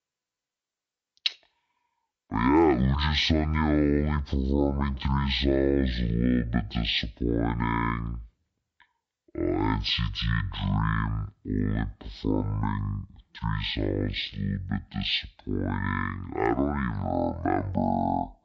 but yeah, Ujusunyo only performing three songs was a little bit disappointing. Uh, NCT Dream only performing three songs a little bit disappointing. I don't even remember